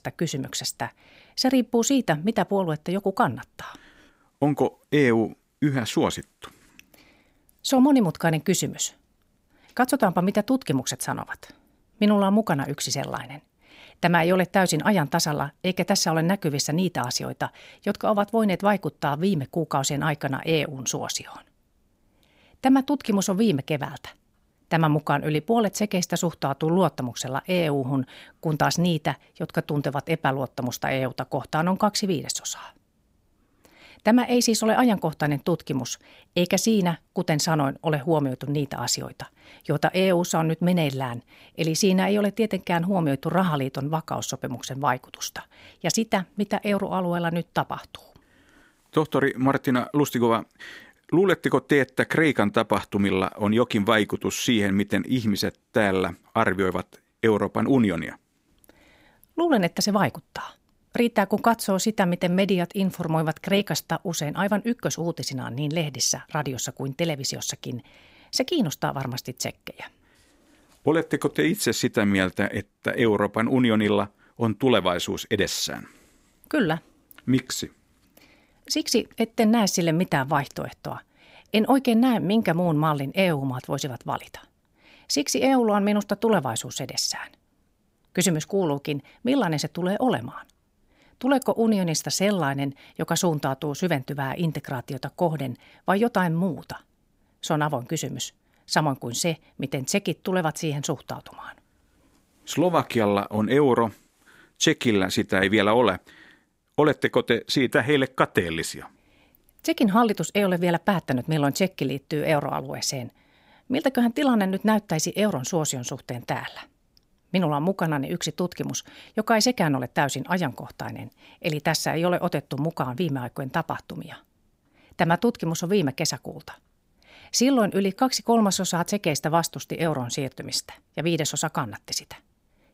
kysymyksestä. Se riippuu siitä, mitä puoluetta joku kannattaa. Onko EU yhä suosittu? Se on monimutkainen kysymys. Katsotaanpa, mitä tutkimukset sanovat. Minulla on mukana yksi sellainen. Tämä ei ole täysin ajan tasalla, eikä tässä ole näkyvissä niitä asioita, jotka ovat voineet vaikuttaa viime kuukausien aikana EUn suosioon. Tämä tutkimus on viime keväältä. Tämän mukaan yli puolet sekeistä suhtautuu luottamuksella EU-hun, kun taas niitä, jotka tuntevat epäluottamusta EU-ta kohtaan, on kaksi viidesosaa. Tämä ei siis ole ajankohtainen tutkimus, eikä siinä, kuten sanoin, ole huomioitu niitä asioita, joita eu on nyt meneillään. Eli siinä ei ole tietenkään huomioitu rahaliiton vakaussopimuksen vaikutusta ja sitä, mitä euroalueella nyt tapahtuu. Tohtori Martina Lustigova. Luuletteko te, että Kreikan tapahtumilla on jokin vaikutus siihen, miten ihmiset täällä arvioivat Euroopan unionia? Luulen, että se vaikuttaa. Riittää, kun katsoo sitä, miten mediat informoivat Kreikasta usein aivan ykkösuutisinaan niin lehdissä, radiossa kuin televisiossakin. Se kiinnostaa varmasti tsekkejä. Oletteko te itse sitä mieltä, että Euroopan unionilla on tulevaisuus edessään? Kyllä. Miksi? Siksi etten näe sille mitään vaihtoehtoa. En oikein näe, minkä muun mallin EU-maat voisivat valita. Siksi EU on minusta tulevaisuus edessään. Kysymys kuuluukin, millainen se tulee olemaan. Tuleeko unionista sellainen, joka suuntautuu syventyvää integraatiota kohden, vai jotain muuta? Se on avoin kysymys, samoin kuin se, miten tsekit tulevat siihen suhtautumaan. Slovakialla on euro, tsekillä sitä ei vielä ole, Oletteko te siitä heille kateellisia? Tsekin hallitus ei ole vielä päättänyt, milloin tsekki liittyy euroalueeseen. Miltäköhän tilanne nyt näyttäisi euron suosion suhteen täällä? Minulla on mukana yksi tutkimus, joka ei sekään ole täysin ajankohtainen, eli tässä ei ole otettu mukaan viime aikojen tapahtumia. Tämä tutkimus on viime kesäkuulta. Silloin yli kaksi kolmasosaa tsekeistä vastusti euron siirtymistä, ja viidesosa kannatti sitä.